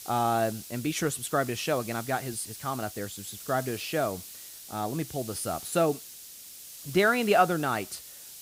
Uh, and be sure to subscribe to his show again. I've got his, his comment up there, so subscribe to his show. Uh, let me pull this up. So, Darian the other night